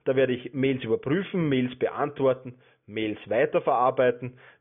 Da werde ich Mails überprüfen, Mails beantworten, Mails weiterverarbeiten.